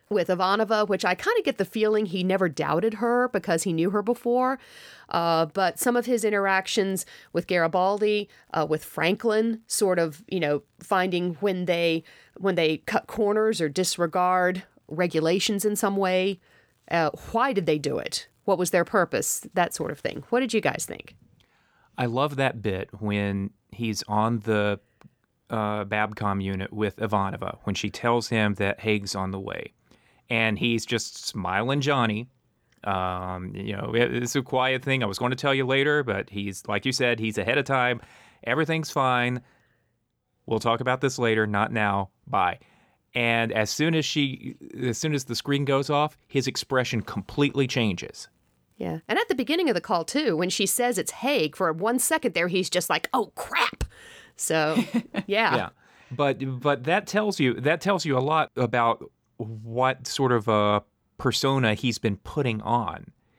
with ivanova which i kind of get the feeling he never doubted her because he knew her before uh, but some of his interactions with garibaldi uh, with franklin sort of you know finding when they when they cut corners or disregard regulations in some way uh, why did they do it what was their purpose that sort of thing what did you guys think i love that bit when he's on the uh Babcom unit with Ivanova when she tells him that Haig's on the way. And he's just smiling Johnny. Um, you know, it's a quiet thing. I was going to tell you later, but he's like you said, he's ahead of time. Everything's fine. We'll talk about this later. Not now. Bye. And as soon as she as soon as the screen goes off, his expression completely changes. Yeah. And at the beginning of the call too, when she says it's Haig, for one second there he's just like, oh crap. So, yeah, yeah, but but that tells you that tells you a lot about what sort of a persona he's been putting on,